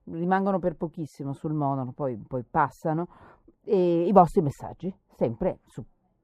rimangono per pochissimo sul monitor, poi, poi passano. E i vostri messaggi, sempre su